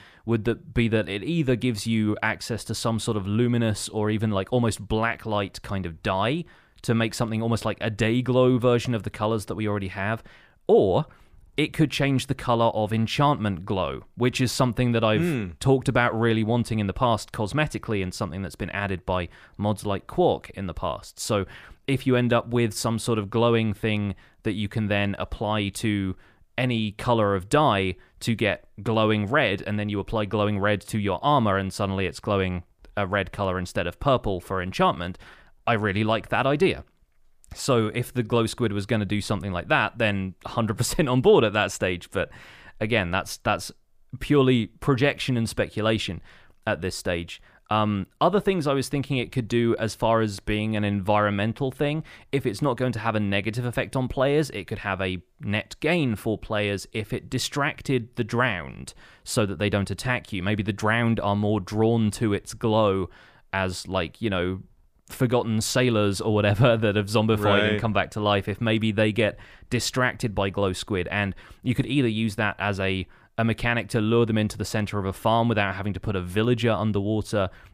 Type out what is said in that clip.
would the, be that it either gives you access to some sort of luminous or even like almost black light kind of dye to make something almost like a day glow version of the colors that we already have, or it could change the color of enchantment glow, which is something that I've mm. talked about really wanting in the past cosmetically and something that's been added by mods like Quark in the past. So if you end up with some sort of glowing thing that you can then apply to any color of dye to get glowing red and then you apply glowing red to your armor and suddenly it's glowing a red color instead of purple for enchantment i really like that idea so if the glow squid was going to do something like that then 100% on board at that stage but again that's that's purely projection and speculation at this stage um, other things I was thinking it could do as far as being an environmental thing, if it's not going to have a negative effect on players, it could have a net gain for players if it distracted the drowned so that they don't attack you. Maybe the drowned are more drawn to its glow as, like, you know, forgotten sailors or whatever that have zombified right. and come back to life if maybe they get distracted by glow squid. And you could either use that as a. A mechanic to lure them into the center of a farm without having to put a villager underwater